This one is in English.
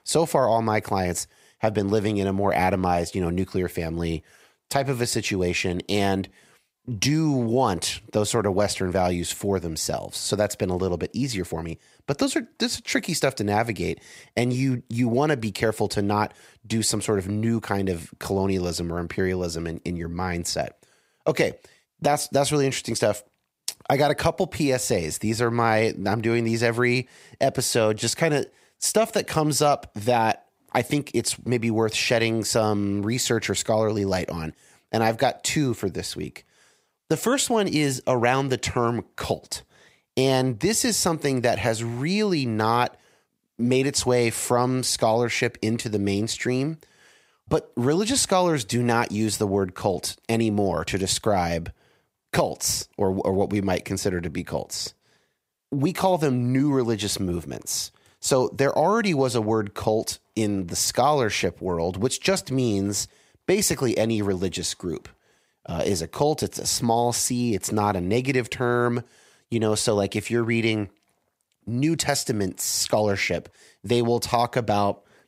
So far all my clients I've been living in a more atomized, you know, nuclear family type of a situation, and do want those sort of Western values for themselves. So that's been a little bit easier for me. But those are those are tricky stuff to navigate, and you you want to be careful to not do some sort of new kind of colonialism or imperialism in, in your mindset. Okay, that's that's really interesting stuff. I got a couple PSAs. These are my I'm doing these every episode, just kind of stuff that comes up that. I think it's maybe worth shedding some research or scholarly light on. And I've got two for this week. The first one is around the term cult. And this is something that has really not made its way from scholarship into the mainstream. But religious scholars do not use the word cult anymore to describe cults or, or what we might consider to be cults, we call them new religious movements. So there already was a word cult in the scholarship world which just means basically any religious group uh, is a cult it's a small c it's not a negative term you know so like if you're reading New Testament scholarship they will talk about